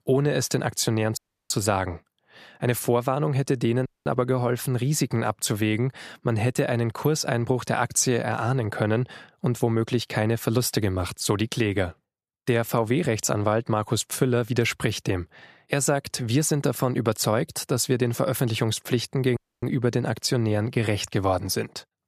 ohne es den Aktionären zu sagen. Eine Vorwarnung hätte denen aber geholfen, Risiken abzuwägen. Man hätte einen Kurseinbruch der Aktie erahnen können und womöglich keine Verluste gemacht, so die Kläger. Der VW-Rechtsanwalt Markus Pfüller widerspricht dem. Er sagt, wir sind davon überzeugt, dass wir den Veröffentlichungspflichten gegenüber den Aktionären gerecht geworden sind.